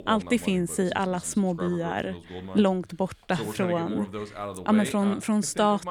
alltid finns i alla små byar långt borta från, ja men från, från